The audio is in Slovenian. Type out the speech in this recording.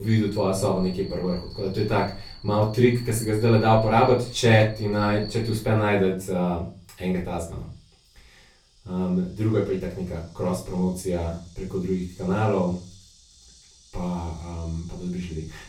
videl, da je tvoja soba nekaj na vrhu. Torej, to je tako majhen trik, ki se ga zdaj le da uporabiti, če ti, naj, če ti uspe najti uh, enega taskana. No. Um, drugo je pa i takšna cross promocija preko drugih kanalov, pa da um, zbiš ljudi.